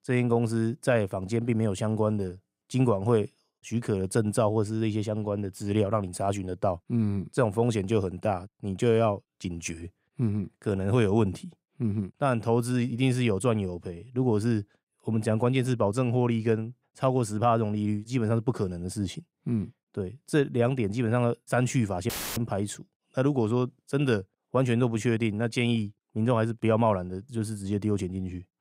这间公司在坊间并没有相关的经管会许可的证照，或者是一些相关的资料让你查询得到，嗯，这种风险就很大，你就要警觉，嗯可能会有问题，嗯但投资一定是有赚有赔，如果是我们讲关键是保证获利跟超过十帕这种利率，基本上是不可能的事情，嗯，对，这两点基本上三去法先排除。那如果说真的完全都不确定，那建议。民众还是不要冒然的，就是直接丢钱进去。嗯嗯嗯